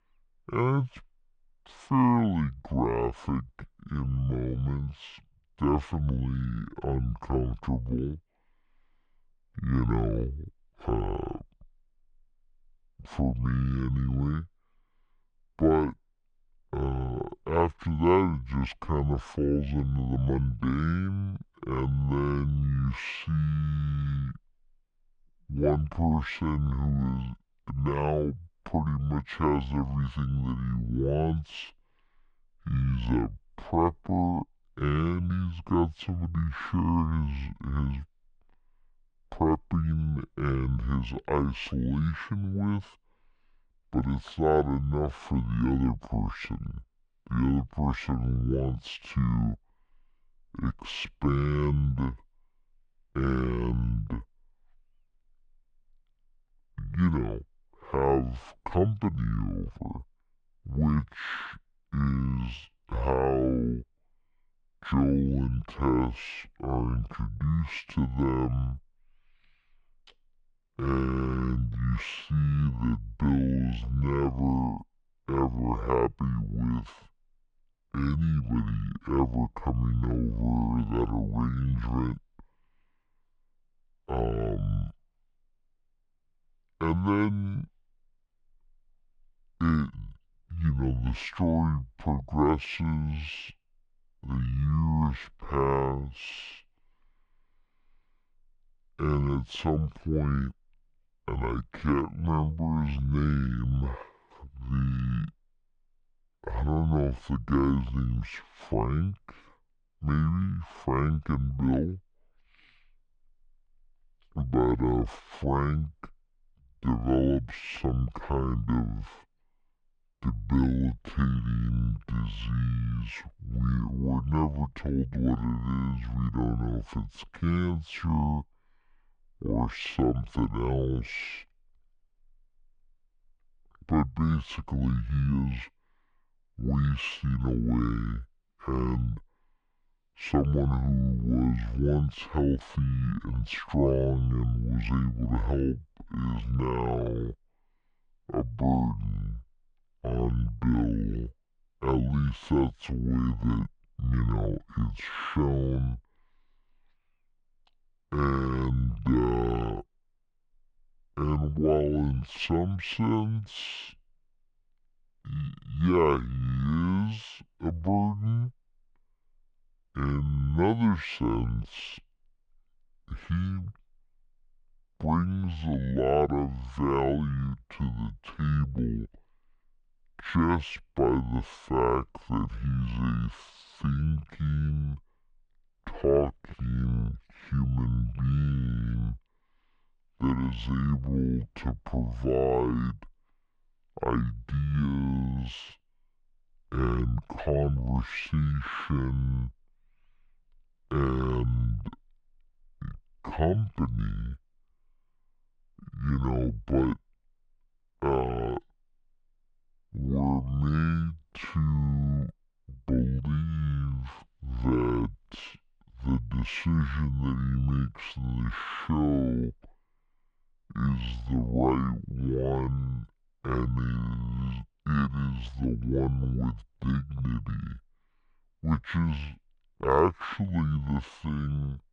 And it's fairly graphic in moments, definitely uncomfortable, you know, uh, for me anyway. But uh, after that, it just kind of falls into the mundane. And then you see one person who is now pretty much has everything that he wants he's a prepper and he's got somebody to share his his prepping and his isolation with but it's not enough for the other person the other person wants to expand and you know have company over which is how Joel and Tess are introduced to them and you see that Bill is never ever happy with Anybody ever coming over that arrangement. Um, and then it, you know, the story progresses, the years pass, and at some point, and I can't remember his name, the, I don't know if the guy's name's Frank, maybe Frank and Bill, but uh Frank develops some kind of debilitating disease. We, we're never told what it is, we don't know if it's cancer or something else. But basically, he is wasting away. and someone who was once healthy and strong and was able to help is now a burden on Bill. at least that's the way that, you know, it's shown. And uh, and while in some sense, yeah, he is a burden, in another sense, he brings a lot of value to the table just by the fact that he's a thinking, talking human being that is able to provide ideas and conversation and company you know but uh, we're made to believe that the decision that he makes in the show is the right one and it is it is the one with dignity which is actually the thing